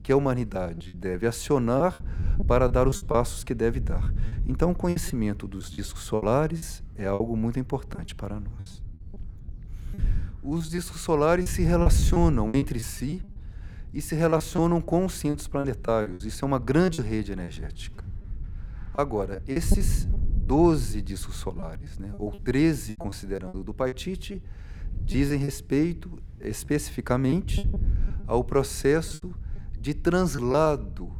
que a humanidade deve acionar para dar os passos que deve dar. Então, o conhecimento dos discos solares é algo muito importante para nós. Os discos solares se relacionam entre si e se relacionam com os centros planetários. Isso é uma grande rede energética. Agora, esses 12 discos solares, né, ou 13 considerando o do Paititi, dizem respeito especificamente ao processo de translado